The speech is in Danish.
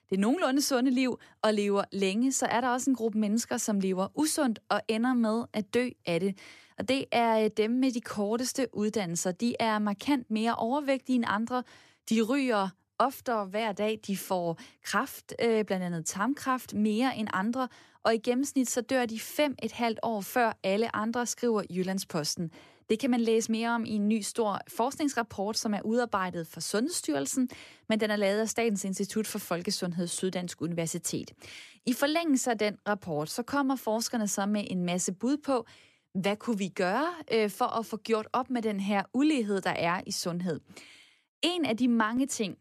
Det er nogenlunde sunde liv og lever længe, så er der også en gruppe mennesker, som lever usundt og ender med at dø af det. Og det er dem med de korteste uddannelser. De er markant mere overvægtige end andre. De ryger oftere hver dag. De får kraft, blandt andet tarmkraft, mere end andre. Og i gennemsnit så dør de fem et halvt år, før alle andre skriver Jyllandsposten. Det kan man læse mere om i en ny stor forskningsrapport, som er udarbejdet for Sundhedsstyrelsen, men den er lavet af Statens Institut for Folkesundhed Syddansk Universitet. I forlængelse af den rapport, så kommer forskerne så med en masse bud på, hvad kunne vi gøre for at få gjort op med den her ulighed, der er i sundhed. En af de mange ting,